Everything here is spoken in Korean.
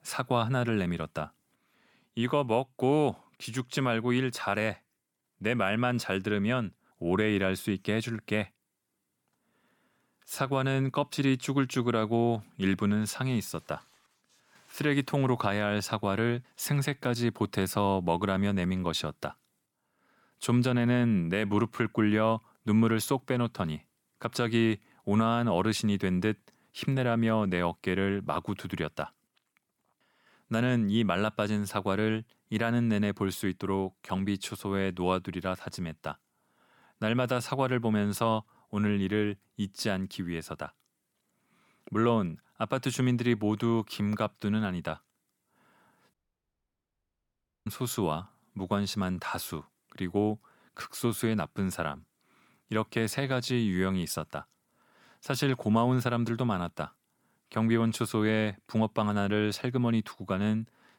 사과 하나를 내밀었다. 이거 먹고 기죽지 말고 일 잘해. 내 말만 잘 들으면 오래 일할 수 있게 해줄게. 사과는 껍질이 쭈글쭈글하고 일부는 상해 있었다. 쓰레기통으로 가야 할 사과를 생색까지 보태서 먹으라며 내민 것이었다. 좀 전에는 내 무릎을 꿇려 눈물을 쏙 빼놓더니 갑자기 온화한 어르신이 된듯 힘내라며 내 어깨를 마구 두드렸다. 나는 이 말라빠진 사과를 일하는 내내 볼수 있도록 경비 초소에 놓아두리라 다짐했다. 날마다 사과를 보면서. 오늘 일을 잊지 않기 위해서다. 물론 아파트 주민들이 모두 김갑두는 아니다. 소수와 무관심한 다수 그리고 극소수의 나쁜 사람 이렇게 세 가지 유형이 있었다. 사실 고마운 사람들도 많았다. 경비원 초소에 붕어빵 하나를 살그머니 두고 가는